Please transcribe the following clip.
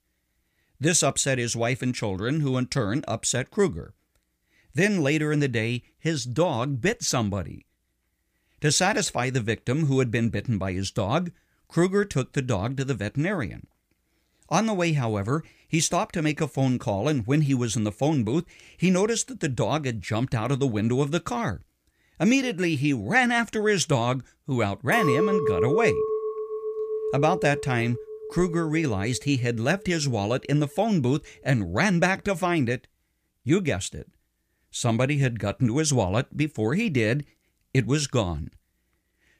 This upset his wife and children, who in turn upset Kruger. Then later in the day, his dog bit somebody. To satisfy the victim who had been bitten by his dog, Kruger took the dog to the veterinarian. On the way, however, he stopped to make a phone call, and when he was in the phone booth, he noticed that the dog had jumped out of the window of the car. Immediately he ran after his dog, who outran him and got away. About that time, Kruger realized he had left his wallet in the phone booth and ran back to find it. You guessed it. Somebody had gotten to his wallet before he did. It was gone.